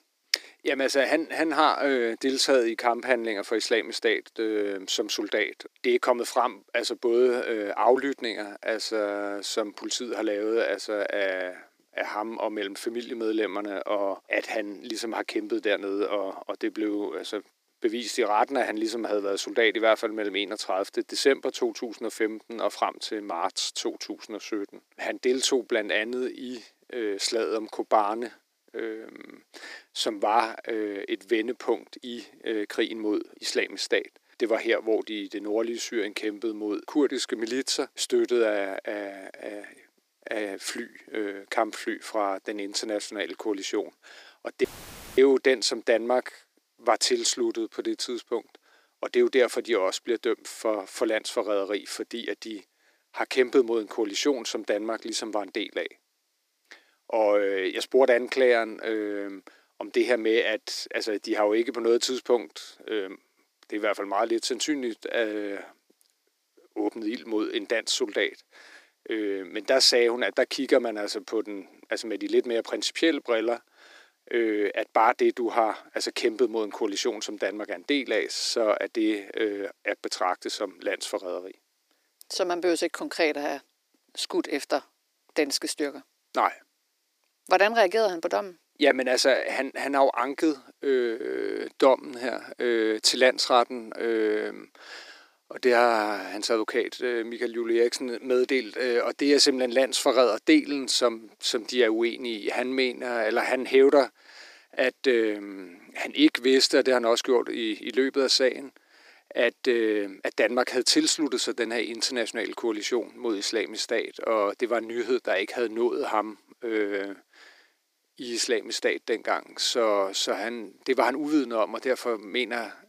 Jamen, altså, han, han har øh, deltaget i kamphandlinger for islamisk stat øh, som soldat. Det er kommet frem, altså både øh, aflytninger, altså, som politiet har lavet altså, af, af ham og mellem familiemedlemmerne, og at han ligesom har kæmpet dernede, og, og det blev altså, bevist i retten, at han ligesom havde været soldat, i hvert fald mellem 31. december 2015 og frem til marts 2017. Han deltog blandt andet i øh, slaget om Kobane. Øhm, som var øh, et vendepunkt i øh, krigen mod islamisk stat. Det var her, hvor de i det nordlige Syrien kæmpede mod kurdiske militer, støttet af, af, af fly, øh, kampfly fra den internationale koalition. Og det er jo den, som Danmark var tilsluttet på det tidspunkt, og det er jo derfor, de også bliver dømt for, for landsforræderi, fordi at de har kæmpet mod en koalition, som Danmark ligesom var en del af. Og jeg spurgte anklageren øh, om det her med, at altså, de har jo ikke på noget tidspunkt, øh, det er i hvert fald meget lidt sandsynligt, øh, åbnet ild mod en dansk soldat. Øh, men der sagde hun, at der kigger man altså på den altså med de lidt mere principielle briller, øh, at bare det, du har altså, kæmpet mod en koalition, som Danmark er en del af, så er det øh, at betragte som landsforræderi. Så man behøver ikke konkret at have skudt efter danske styrker? Nej. Hvordan reagerede han på dommen? Jamen altså, han, han har jo anket øh, dommen her øh, til landsretten, øh, og det har hans advokat, øh, Michael Julie Eriksen meddelt, øh, og det er simpelthen landsforræderdelen, som, som de er uenige i. Han mener, eller han hævder, at øh, han ikke vidste, og det har han også gjort i, i løbet af sagen, at, øh, at Danmark havde tilsluttet sig den her internationale koalition mod islamisk stat, og det var en nyhed, der ikke havde nået ham. Øh, i islamisk stat dengang. Så, så han, det var han uvidende om, og derfor mener